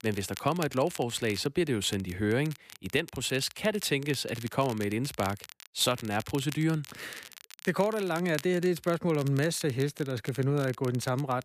men hvis der kommer et lovforslag, så bliver det jo sendt i høring. I den proces kan det tænkes, at vi kommer med et indspark. Sådan er proceduren. Det korte eller lange er, det her det er et spørgsmål om en masse heste, der skal finde ud af at gå i den samme